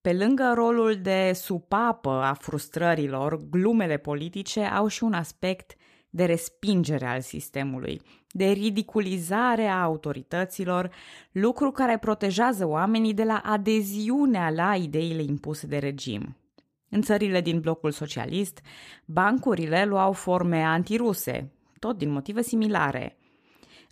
Pe lângă rolul de supapă a frustrărilor, glumele politice au și un aspect de respingere al sistemului, de ridiculizare a autorităților, lucru care protejează oamenii de la adeziunea la ideile impuse de regim. În țările din blocul socialist, bancurile luau forme antiruse, tot din motive similare.